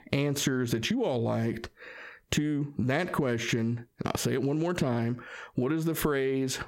answers that you all liked to that question. I'll say it one more time. What does the phrase